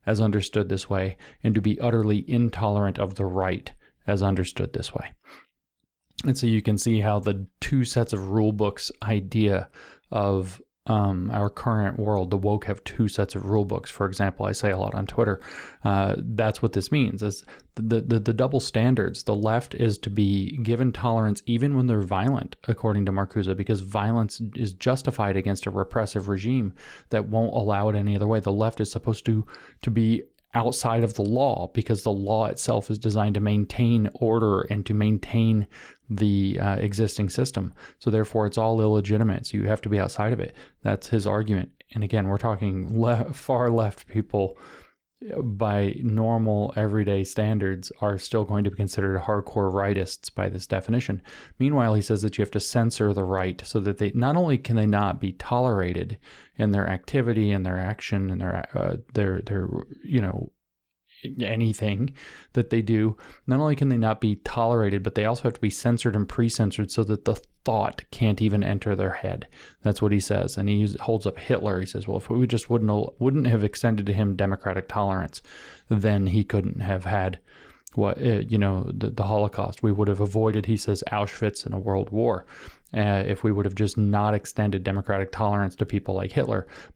as understood this way, and to be utterly intolerant of the right as understood this way. And so you can see how the two sets of rule books idea of. Um, our current world, the woke have two sets of rule books. For example, I say a lot on Twitter. Uh, that's what this means: is the, the the double standards. The left is to be given tolerance even when they're violent, according to Marcusa, because violence is justified against a repressive regime that won't allow it any other way. The left is supposed to to be outside of the law because the law itself is designed to maintain order and to maintain the uh, existing system. So therefore, it's all illegitimate. So you have to be outside of it. That's his argument. And again, we're talking le- far left people by normal everyday standards are still going to be considered hardcore rightists by this definition meanwhile he says that you have to censor the right so that they not only can they not be tolerated in their activity and their action and their uh, their their you know, anything that they do not only can they not be tolerated but they also have to be censored and pre-censored so that the thought can't even enter their head that's what he says and he holds up hitler he says well if we just wouldn't, wouldn't have extended to him democratic tolerance then he couldn't have had what you know the, the holocaust we would have avoided he says auschwitz and a world war uh, if we would have just not extended democratic tolerance to people like hitler